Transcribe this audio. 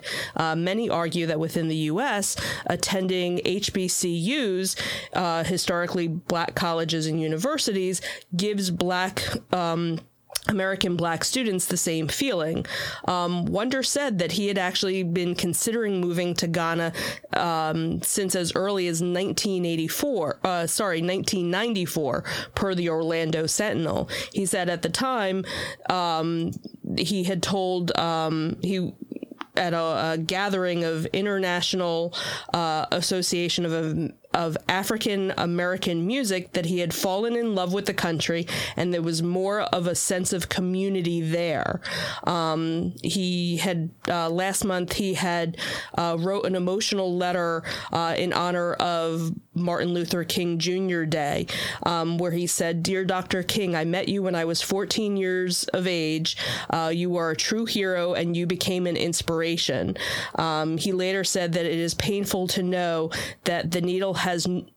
Uh, Many argue that within the US, attending HBCUs, uh, historically black colleges and universities, gives black um, American black students the same feeling. Um, Wonder said that he had actually been considering moving to Ghana. Um, since as early as 1984, uh, sorry, 1994, per the Orlando Sentinel, he said at the time um, he had told um, he at a, a gathering of International uh, Association of of African American Music that he had fallen in love with the country and there was more of a sense of community there. Um, he had uh, last month he had. Uh, wrote an emotional letter uh, in honor of Martin Luther King Jr. Day, um, where he said, Dear Dr. King, I met you when I was 14 years of age. Uh, you are a true hero and you became an inspiration. Um, he later said that it is painful to know that the needle has